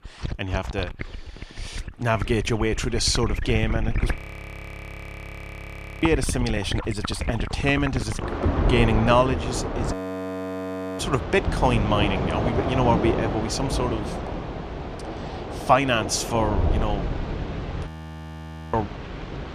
and you have to. Navigate your way through this sort of game, and it goes back. create a simulation? Is it just entertainment? Is it gaining knowledge? Is, is some sort of Bitcoin mining? Are we you know are we are we some sort of finance for you know other